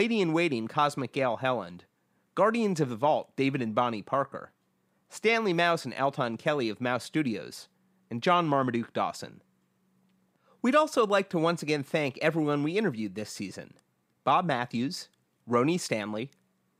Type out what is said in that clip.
in Waiting Cosmic Gail Helland. Guardians of the Vault David and Bonnie Parker. Stanley Mouse and Alton Kelly of Mouse Studios. And John Marmaduke Dawson. We'd also like to once again thank everyone we interviewed this season: Bob Matthews, Ronnie Stanley,